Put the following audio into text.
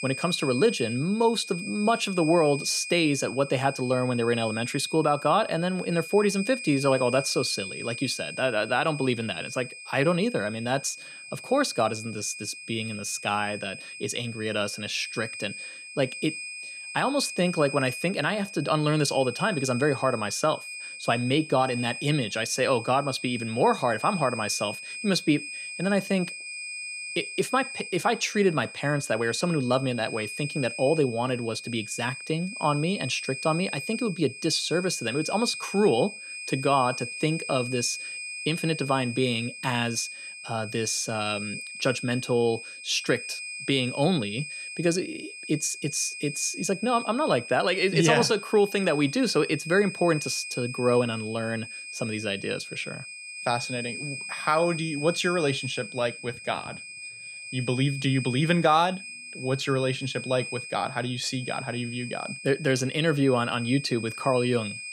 when it comes to religion most of much of the world stays at what they had to learn when they were in elementary school about god and then in their 40s and 50s they're like oh that's so silly like you said that i, I don't believe in that it's like i don't either i mean that's of course god isn't this this being in the sky that is angry at us and is strict and like it I almost think like when I think, and I have to unlearn this all the time because I'm very hard on myself. So I make God in that image. I say, "Oh, God must be even more hard if I'm hard on myself. He must be." And then I think, if my if I treated my parents that way or someone who loved me in that way, thinking that all they wanted was to be exacting on me and strict on me, I think it would be a disservice to them. It's almost cruel to God to think of this infinite divine being as uh, this um, judgmental, strict. Being only because it's it's it's he's like no I'm, I'm not like that like it, it's yeah. almost a cruel thing that we do so it's very important to to grow and unlearn some of these ideas for sure fascinating how do you, what's your relationship like with God you believe do you believe in God what's your relationship like with God how do you see God how do you view God there, there's an interview on on YouTube with Carl Jung